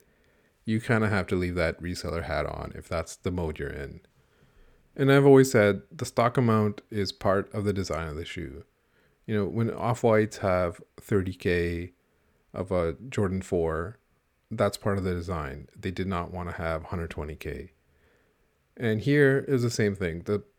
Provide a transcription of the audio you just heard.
You kind of have to leave that reseller hat on if that's the mode you're in. And I've always said the stock amount is part of the design of the shoe. You know, when off whites have 30k of a Jordan 4, that's part of the design. They did not want to have 120k. And here is the same thing. the